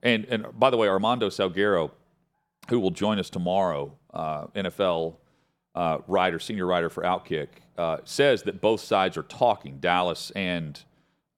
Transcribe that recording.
And and by the way, Armando Salguero, who will join us tomorrow, uh, NFL uh, writer, senior writer for Outkick, uh, says that both sides are talking Dallas and